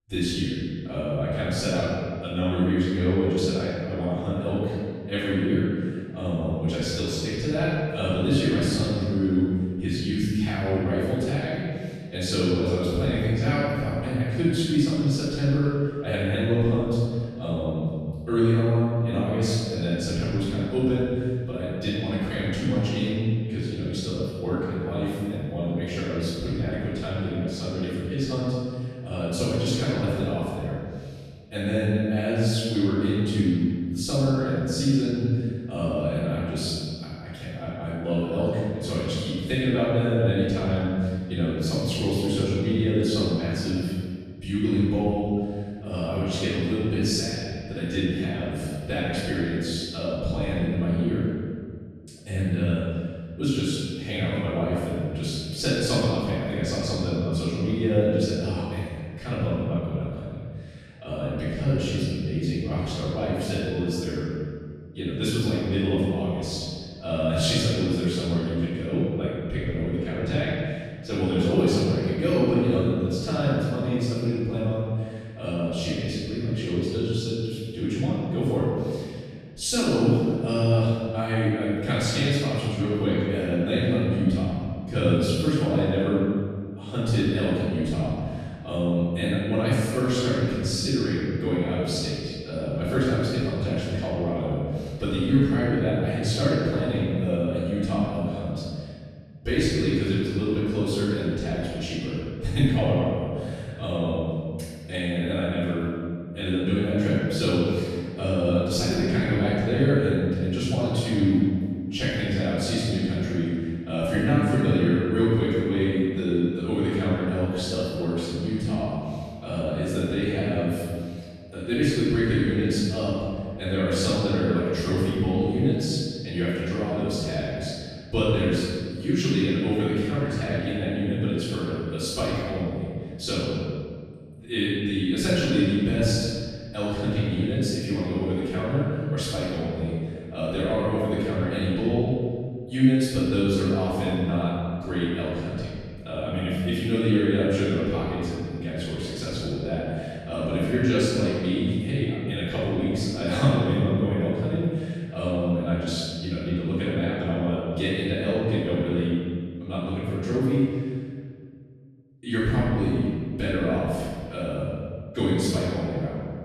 this year. Uh, I kind of set out a number of years ago and just said, I, I want to hunt elk every year. Um, which I still stick to that. Uh, but this year, my son drew his youth cow rifle tag. And so, as I was planning things out, I thought, man, I could squeeze something into September. I had an antelope hunt um, early on in August, and then September was kind of open, but I didn't want to cram too much in because, you know, you still have work and life, and wanted to make sure I was putting adequate time getting my son ready for his hunt. Uh, and so, I just kind of left it off there and then as we were into the summer and the season uh, and i'm just i, I can't I, I love elk and so i just keep thinking about them and anytime you know something scrolls through social media that's some massive bugling bull uh, i would just get a little bit sad that i didn't have that experience uh, planned into my year and uh, was just hanging out with my wife and just said something offhand i think i saw something on social media and just said oh man kind of bummed i'm not going elk hunting uh, and because she's an amazing rock star wife said well is there you know this was like middle of august uh, she's like well is there somewhere you could go like pick up an over-the-counter tag I said well there's always somewhere i could go but you know that, that's time it's money it's stuff we didn't plan on uh, she basically like she always does just said just do what you want go for it so uh, i, I kind of scanned some options real quick and landed on utah because first of all i had never hunted elk in utah um, and when I first started considering going out of state, uh, my first out of state hunt was actually Colorado. But the year prior to that, I had started planning a, a Utah elk hunt, basically because it was a little bit closer and the tags were cheaper than Colorado. Um, and and I never ended up doing that trip, so uh, decided to kind of go back to there and and just wanted to. Check things out, see some new country. Uh, if you're not familiar, real quick, the way the the over the counter elk stuff works in Utah uh, is that they have uh, they basically break their units up, and there are some that are like trophy bull units, and you have to draw those tags. But there's usually an over the counter tag in that unit, but it's for a, a spike only. So it, the essentially the best. Elk hunting units, if you want to go over the counter or spike only. Uh, there are over the counter any bull units, but those are often not great elk hunting. Uh, I mean, if if you know the area, I'm sure there are pockets and guys who are successful with that. Uh, but if you're just like me, hey, in a couple weeks, I, on a whim, I'm going elk hunting. Um, and I just, you know, need to look at a map and I want to get into elk and don't really, I'm not looking for a trophy, you're probably better off uh going the spike only route.